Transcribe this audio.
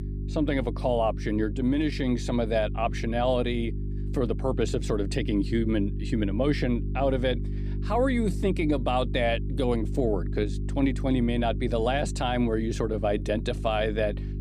Something of a call option. You're diminishing some of that optionality for the purpose of sort of taking human, human emotion out of it. How are you thinking about that going forward? Because 2020 may not be the last time where you sort of identify that